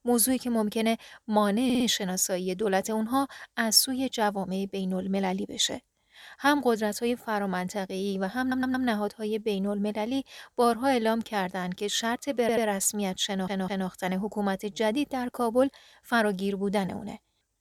موضوعی که ممکنه مانع شناسایی دولت اونها از سوی جوامع بین المللی بشه. هم قدرت های و هم نهادهای های بینول مللی بارها اعلام کردند که شرط به رسمیت شناختن حکومت جدید در کابل فراگیر بودن اونه.